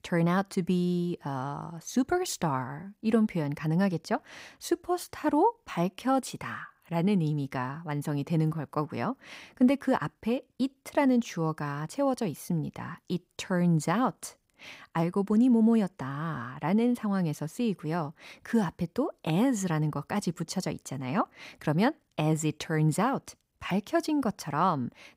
turn out to be a superstar 이런 표현 가능하겠죠? 슈퍼스타로 밝혀지다라는 의미가 완성이 되는 걸 거고요. 근데 그 앞에 it라는 주어가 채워져 있습니다. It turns out 알고 보니 뭐뭐였다라는 상황에서 쓰이고요. 그 앞에 또 as라는 것까지 붙여져 있잖아요. 그러면 as it turns out. 밝혀진 것처럼